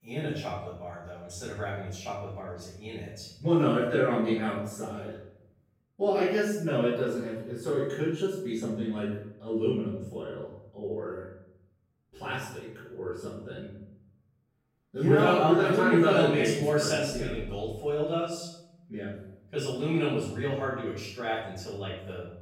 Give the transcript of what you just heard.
in a chocolate bar, though, instead of wrapping its chocolate bars in it. Well, no, if they're on the outside. Well, I guess, no, it doesn't have to. So, it could just be something like aluminum foil or plastic or something. You without, you know, without aluminum foil makes dates, more but, sense to yeah. me than gold foil does yeah because aluminum was real hard to extract until like the